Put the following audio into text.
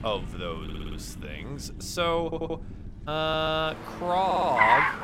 of those things. So. Uh, Krog,